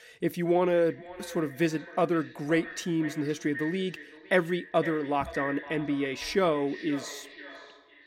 if you want to sort of visit other great teams in the history of the league, every other locked on NBA show is